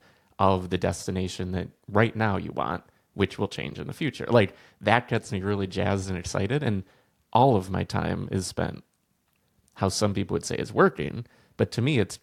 of the destination that right now you want which will change in the future. Like that gets me really jazzed and excited and all of my time is spent how some people would say is working, but to me it's